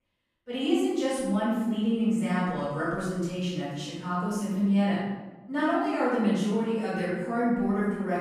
but he isn't just one fleeting example of representation at the chicago sinfonietta not only are the majority of their current board of